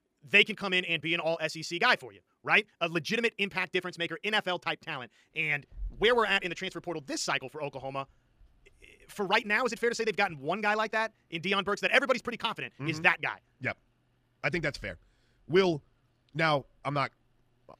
they can come in and be an all SEC guy for you, right? A legitimate impact difference maker, NFL type talent. And where we're at in the transfer portal this cycle for Oklahoma, for right now, is it fair to say they've gotten one guy like that? in Deion Burks that everybody's pretty confident mm-hmm. is that guy. Yep. I think that's fair. Will, now, I'm not